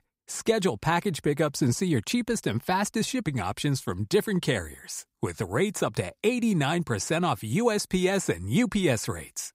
Schedule package pickups and see your cheapest and fastest shipping options from different carriers. With rates up to 89% off USPS and UPS rates.